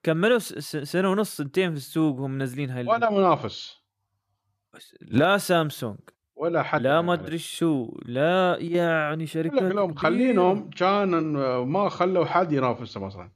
كملوا سنه ونص سنتين في السوق وهم منزلين هاي ولا منافس لا سامسونج ولا حد لا ما ادري شو لا يعني شركه لك لو خلينهم لو وما كان ما خلوا حد ينافسهم اصلا